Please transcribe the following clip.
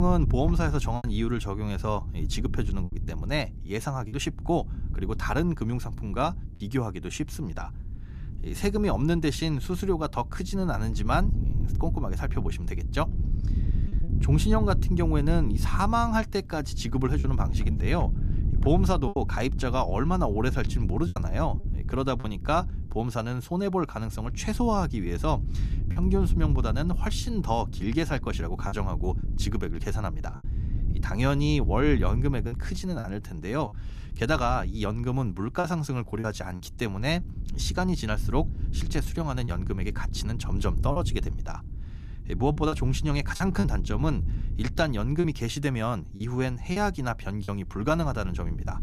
보험사에서 정한 이유를 적용해서 지급해 주는 거기 때문에 예상하기도 쉽고, 그리고 다른 금융상품과 비교하기도 쉽습니다. 세금이 없는 대신 수수료가 더 크지는 않은지만 꼼꼼하게 살펴보시면 되겠죠 종신형 같은 경우에는 사망할 때까지 지급을 해주는 방식인데요 보험사도 가입자가 얼마나 오래 살지는 모르잖아요 그러다 보니까 보험사는 손해 볼 가능성을 최소화하기 위해서 평균 수명보다는 훨씬 더 길게 살 것이라고 가정하고 지급액을 계산합니다. 당연히 월 연금액은 크지는 않을 텐데요 게다가 이 연금은 물가상승을 고려하지 않기 때문에 시간이 지날수록 실제 수령하는 연금액의 가치는 점점 떨어지게 됩니다 무엇보다 종신형의 가장 큰 단점은 일단 연금이 개시되면 이후엔 해약이나 변경이 불가능하다는 점입니다